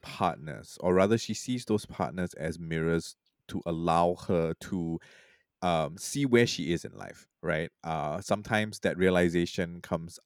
partners or rather she sees those partners as mirrors to allow her to um, see where she is in life right uh, sometimes that realization comes